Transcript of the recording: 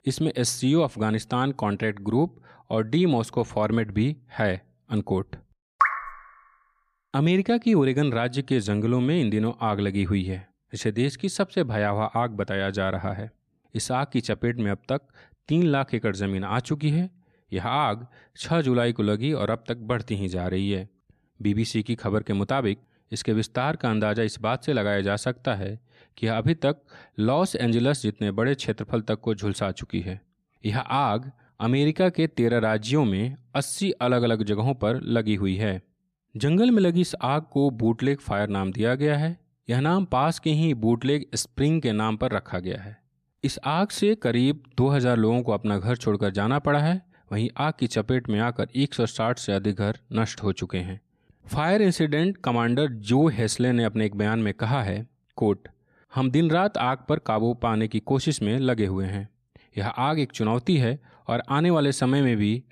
इसमें S Afghanistan contract group और D Moscow format भी है अनकोट अमेरिका की ओरेगन राज्य के जंगलों में इन दिनों आग लगी हुई है इसे देश की सबसे भयावह आग बताया जा रहा है इस आग की चपेट में अब तक तीन लाख एकड़ जमीन आ चुकी है यह आग 6 जुलाई को लगी और अब तक बढ़ती ही जा रही है बीबीसी की खबर के मुताबिक इसके विस्तार का अंदाजा इस बात से लगाया जा सकता है कि अभी तक लॉस एंजलस जितने बड़े क्षेत्रफल तक को झुलसा चुकी है यह आग अमेरिका के तेरह राज्यों में अस्सी अलग अलग जगहों पर लगी हुई है जंगल में लगी इस आग को बूटलेग फायर नाम दिया गया है यह नाम पास के ही बूटलेग स्प्रिंग के नाम पर रखा गया है इस आग से करीब 2000 लोगों को अपना घर छोड़कर जाना पड़ा है वहीं आग की चपेट में आकर 160 से अधिक घर नष्ट हो चुके हैं फायर इंसिडेंट कमांडर जो ने अपने एक बयान में कहा है कोट, हम दिन रात आग पर काबू पाने की कोशिश में लगे हुए हैं यह आग एक चुनौती है और आने वाले समय में भी